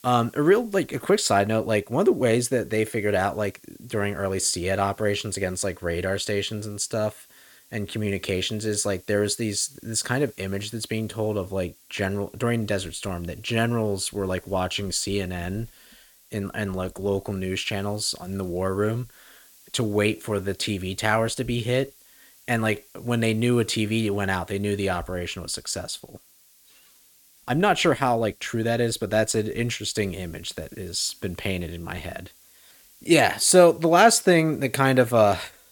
Um, a real, like a quick side note: like one of the ways that they figured out, like during early SEAD operations against like radar stations and stuff and communications, is like there was these this kind of image that's being told of like general during Desert Storm that generals were like watching CNN. In and like local news channels in the war room, to wait for the TV towers to be hit, and like when they knew a TV went out, they knew the operation was successful. I'm not sure how like true that is, but that's an interesting image that has been painted in my head. Yeah. So the last thing that kind of uh